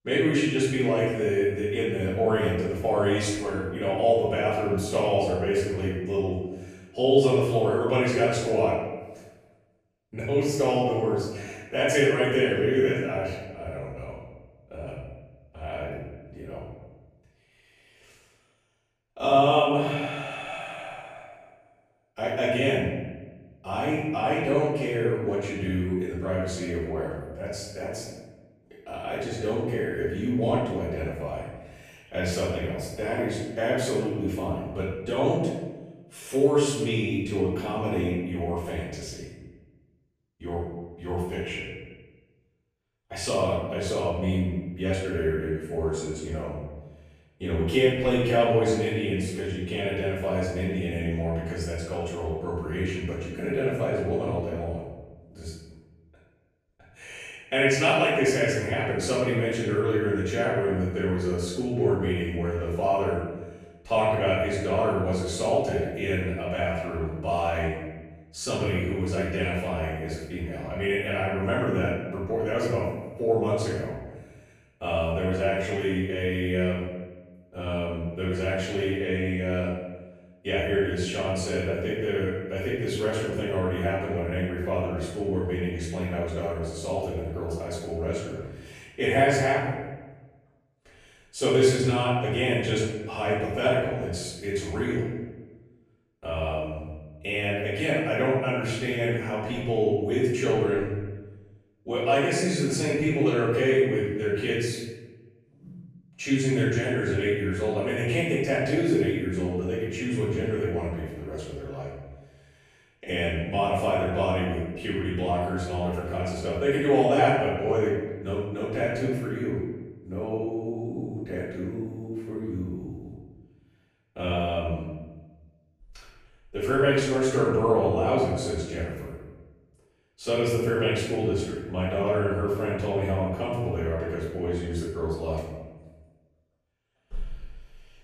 maybe we should just be like the, the in the orient of the far east where you know all the bathroom stalls are basically little holes on the floor everybody's got a squat no stall doors. That's it right there. Maybe that's, I, I don't know. Uh, I, I, you know. Um, I, again, I, I don't care what you do in the privacy of wherever. That's, that's, I just don't care. If you want to identify as something else, that is absolutely fine. But don't force me to accommodate your fantasy your your fiction i saw i saw a meme yesterday or day before says you know you know we can't play cowboys and indians cuz you can't identify as an indian anymore because that's cultural appropriation but you can identify as a woman all day long just and it's not like this hasn't happened somebody mentioned earlier in the chat room that there was a school board meeting where the father talked about his daughter was assaulted in a bathroom by somebody who was identifying as a female. I mean and I remember that report that was about four months ago. Uh there was actually a uh, um there was actually a uh yeah here it is Sean said I think the I think this restroom thing already happened when an angry father at a school board meeting explained how his daughter was assaulted in the girls' high school restroom. It has happened. So this is not again just hypothetical. It's it's real. Um and again, I don't understand how people with children. Well, I guess these are the same people that are okay with their kids choosing their genders at eight years old. I mean, they can't get tattoos at eight years old, but they can choose what gender they want to be for the rest of their life and modify their body with puberty blockers and all different kinds of stuff. They can do all that, but boy, they no no tattoo for you, no tattoo for you. Um. The Fairbanks North Star Borough allows it says Jennifer so does the Fairbanks school district my daughter and her friend told me how uncomfortable they are because boys use the girls' lav